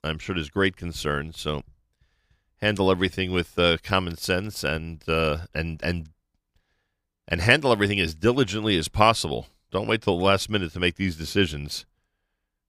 I'm sure there's great concern. So handle everything with uh, common sense and, uh, and and and handle everything as diligently as possible don't wait till the last minute to make these decisions